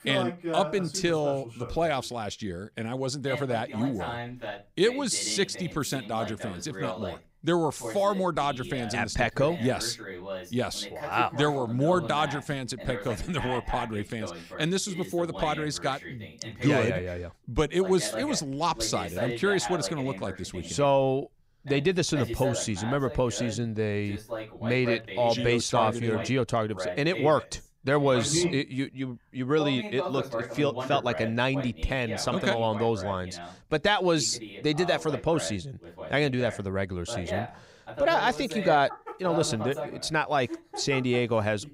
And up until the playoffs last year, and I wasn't there for that. You were. It was 60% Dodger fans, if not more. There were far more Dodger fans at in the Petco. State. Yes. Yes. Wow. There were more Dodger fans at Petco than there were Padre fans. And this was before the Padres got good. Yeah, yeah, yeah, yeah. But it was it was lopsided. I'm curious what it's gonna look like this weekend. So they did this in the postseason. Remember postseason, they made it all based off your geo and it worked. There was it, you you you really it looked it feel, felt like a 90-10, something okay. along those lines. But that was they did that for the postseason. They're not gonna do that for the regular season. But I, I think you got you know, listen, it's not like San Diego has